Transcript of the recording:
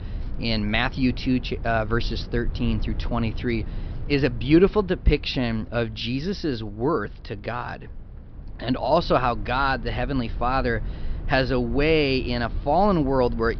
in Matthew 2, uh, verses 13 through 23, is a beautiful depiction of Jesus' worth to God. And also, how God, the Heavenly Father, has a way in a fallen world where